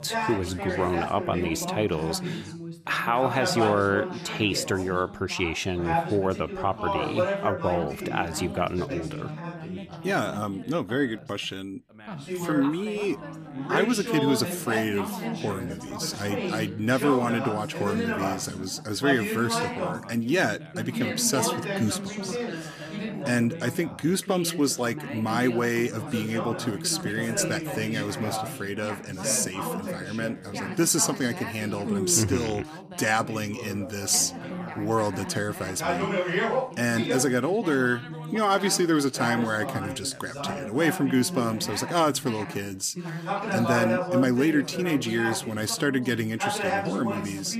who has grown up on these titles. How has your taste or your appreciation for the property evolved as you've gotten older? Yeah, um, no, very good question. For me, I was a kid who was afraid of horror movies. I I never wanted to watch horror movies. I was I was very averse to horror, and yet I became obsessed with goosebumps and i think goosebumps was like my way of being able to experience that thing i was most afraid of in a safe environment i was like this is something i can handle but i'm mm-hmm. still dabbling in this world that terrifies me and as i got older you know obviously there was a time where i kind of just gravitated away from goosebumps i was like oh it's for little kids and then in my later teenage years when i started getting interested in horror movies